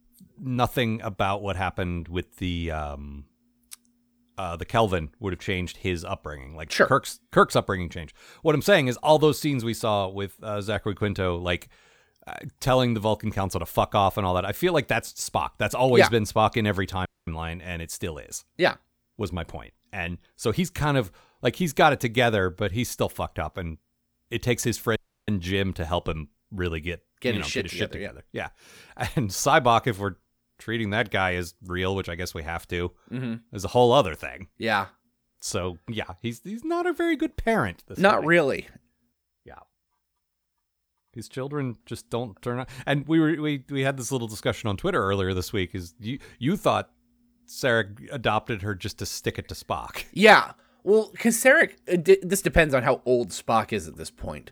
nothing about what happened with the um, uh, the Kelvin would have changed his upbringing, like sure. Kirk's Kirk's upbringing. Change. What I'm saying is all those scenes we saw with uh, Zachary Quinto, like uh, telling the Vulcan Council to fuck off and all that. I feel like that's Spock. That's always yeah. been Spock in every timeline, and it still is. Yeah, was my point. And so he's kind of like he's got it together, but he's still fucked up and it takes his friend Jim to help him really get Get his shit together. together. Yeah. Yeah. And Cybok, if we're treating that guy as real, which I guess we have to, Mm -hmm. is a whole other thing. Yeah. So yeah, he's he's not a very good parent. Not really. Yeah. His children just don't turn up and we were we, we had this little discussion on Twitter earlier this week, is you you thought sarek adopted her just to stick it to spock yeah well because sarek this depends on how old spock is at this point